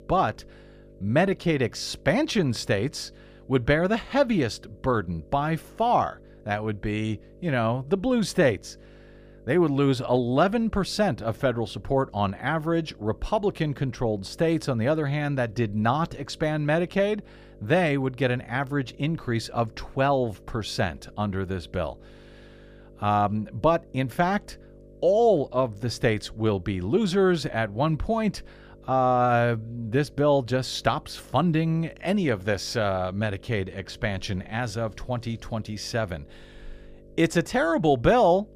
But Medicaid expansion states would bear the heaviest burden by far. That would be, you know, the blue states. They would lose 11% of federal support on average. Republican controlled states, on the other hand, that did not expand Medicaid, they would get an average increase of 12% under this bill. Um, but in fact, all of the states will be losers at one point. Uh, this bill just stops funding any of this uh, Medicaid expansion as of 2027. It's a terrible bill